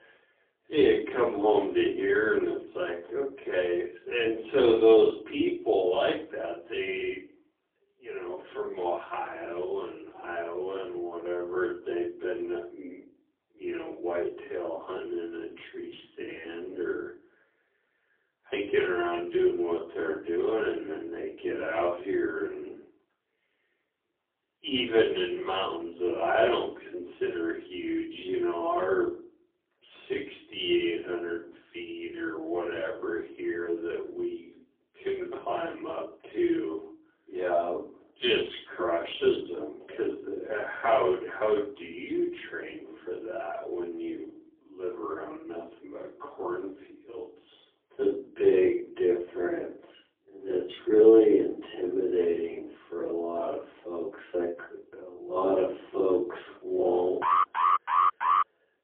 you hey, come home to here and it's like, okay. And so those people like that, they, you know, from Ohio and Iowa and whatever, they've been, you know, whitetail hunting in a tree stand or hiking around doing what they're doing. And then they get out here and even in mountains that I don't consider huge, you know, our Sixty eight hundred feet or whatever here that we can climb up to, yeah, just crushes them. Because how how do you train for that when you live around nothing but cornfields? It's a big difference, and it's really intimidating for a lot of folks. Like a lot of folks won't